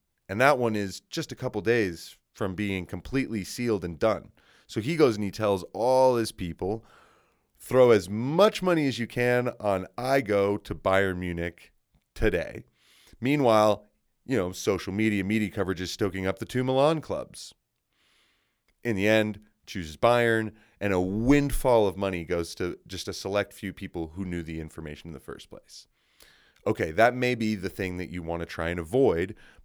and that one is just a couple of days from being completely sealed and done. So he goes and he tells all his people, throw as much money as you can on I go to Bayern Munich today. Meanwhile, you know, social media media coverage is stoking up the two Milan clubs. In the end, chooses Bayern and a windfall of money goes to just a select few people who knew the information in the first place. Okay, that may be the thing that you want to try and avoid